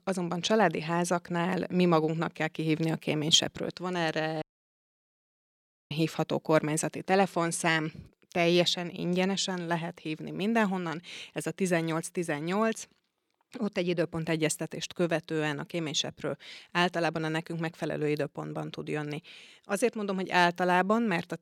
Azonban családi házaknál mi magunknak kell kihívni a kéményseprőt. Van erre ingyenesen hívható kormányzati telefonszám, Teljesen ingyenesen lehet hívni mindenhonnan. Ez a 18-18. Ott egy időpont egyeztetést követően a kéményseprő általában a nekünk megfelelő időpontban tud jönni. Azért mondom, hogy általában, mert a